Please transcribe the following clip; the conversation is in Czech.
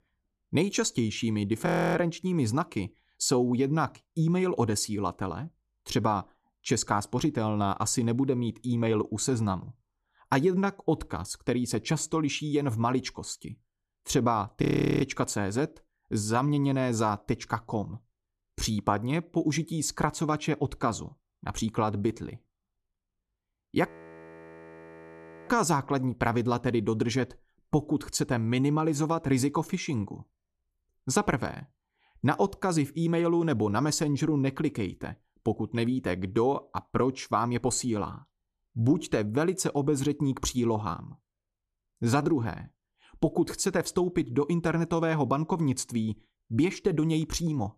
Nejčastějšími diferenčními znaky jsou jednak e-mail odesílatele, třeba česká spořitelná asi nebude mít e-mail u seznamu, a jednak odkaz, který se často liší jen v maličkosti, třeba .cz zaměněné za .com. Případně použití zkracovače odkazu, například bitly. Jaká základní pravidla tedy dodržet, pokud chcete minimalizovat riziko phishingu? Za prvé, na odkazy v e-mailu nebo na messengeru neklikejte, pokud nevíte, kdo a proč vám je posílá. Buďte velice obezřetní k přílohám. Za druhé, pokud chcete vstoupit do internetového bankovnictví, běžte do něj přímo.